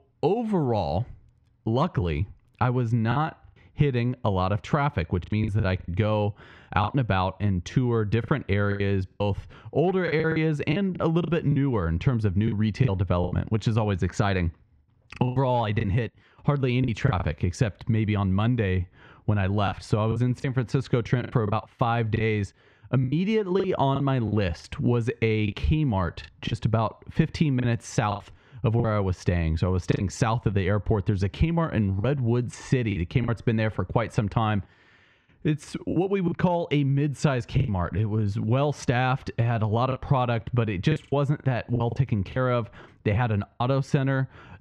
overall luckily i was not Hitting a lot of traffic, which means that I could go out and about and tour different areas, both older areas and a little bit newer in terms of new retail development, which is always exciting. Overall, I didn't hit hardly any traffic except maybe on Monday when I left. So I was in San Francisco, Trent, for about five days. Immediately on my list was a Kmart just about 15 minutes south. Of where I was staying. So I was staying south of the airport. There's a Kmart in Redwood City. The Kmart's been there for quite some time. It's what we would call a mid sized Kmart. It was well staffed, it had a lot of product, but it just wasn't that well taken care of. They had an auto center.